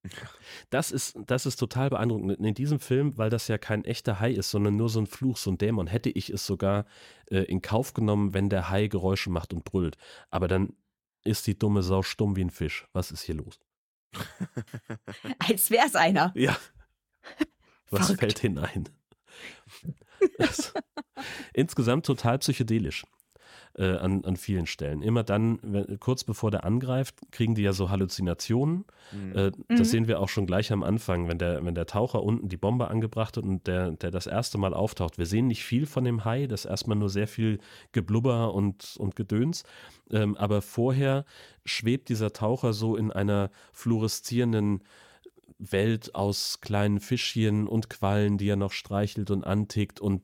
Das ist, das ist total beeindruckend. In diesem Film, weil das ja kein echter Hai ist, sondern nur so ein Fluch, so ein Dämon, hätte ich es sogar äh, in Kauf genommen, wenn der Hai Geräusche macht und brüllt. Aber dann ist die dumme Sau stumm wie ein Fisch. Was ist hier los? Als wäre es einer. Ja. Was Verrückt. fällt hinein? Das. Insgesamt total psychedelisch. An, an vielen Stellen. Immer dann, wenn, kurz bevor der angreift, kriegen die ja so Halluzinationen. Mhm. Das sehen wir auch schon gleich am Anfang, wenn der, wenn der Taucher unten die Bombe angebracht hat und der, der das erste Mal auftaucht. Wir sehen nicht viel von dem Hai, das erstmal nur sehr viel Geblubber und, und Gedöns. Aber vorher schwebt dieser Taucher so in einer fluoreszierenden Welt aus kleinen Fischchen und Quallen, die er noch streichelt und antickt und